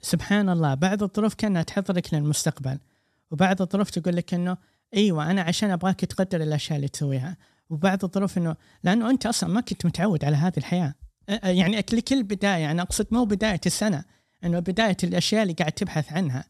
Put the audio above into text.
سبحان الله بعض الظروف كانت تحضرك للمستقبل وبعض الظروف تقول لك انه ايوه انا عشان ابغاك تقدر الاشياء اللي تسويها وبعض الظروف انه لانه انت اصلا ما كنت متعود على هذه الحياه يعني لكل بدايه انا اقصد مو بدايه السنه انه يعني بدايه الاشياء اللي قاعد تبحث عنها